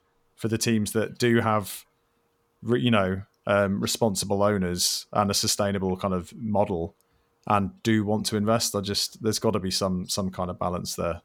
for the teams that do have you know um responsible owners and a sustainable kind of model and do want to invest i just there's got to be some some kind of balance there